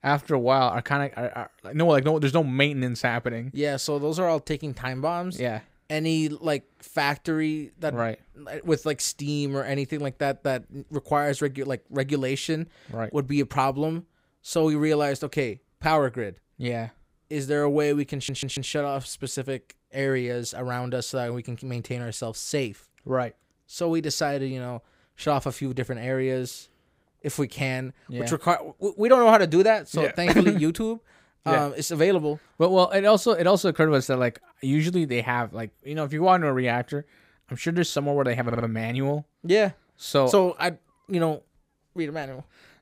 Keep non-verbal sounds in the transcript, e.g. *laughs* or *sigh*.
after a while are kind of are, are, no like no there's no maintenance happening yeah so those are all taking time bombs yeah any like factory that right. with like steam or anything like that that requires regular like regulation right. would be a problem. So we realized, okay, power grid. Yeah, is there a way we can shut off specific areas around us so that we can maintain ourselves safe? Right. So we decided, you know, shut off a few different areas if we can. Yeah. Which require we don't know how to do that. So yeah. thankfully *laughs* YouTube. Yeah. Um, it's available, but well, it also it also occurred to us that like usually they have like you know if you go into a reactor, I'm sure there's somewhere where they have a manual. Yeah. So so I you know read a manual.